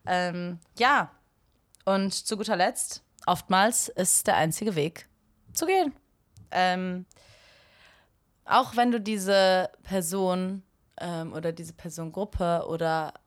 ja und zu guter letzt oftmals ist der einzige weg zu gehen ähm, auch wenn du diese person ähm, oder diese personengruppe oder